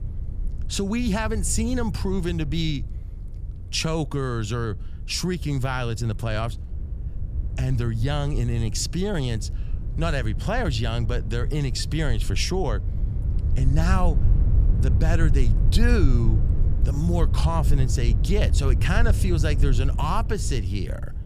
So we haven't seen them proven to be chokers or shrieking violets in the playoffs, and they're young and inexperienced. Not every player is young, but they're inexperienced for sure. And now, the better they do, the more confidence they get. So it kind of feels like there's an opposite here